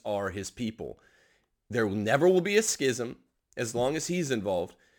are his people. There will never will be a schism as long as he's involved